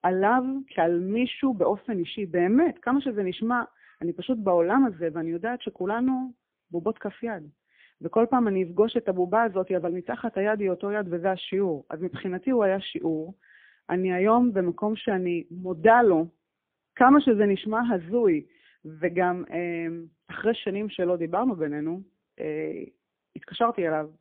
עליו כעל מישהו באופן אישי באמת כמה שזה נשמע אני פשוט בעולם הזה ואני יודעת שכולנו בובות כף יד וכל פעם אני אפגוש את הבובה הזאת אבל מתחת היד היא אותו יד וזה השיעור אז מבחינתי הוא היה שיעור אני היום במקום שאני מודה לו כמה שזה נשמע הזוי וגם אחרי שנים שלא דיברנו בינינו התקשרתי אליו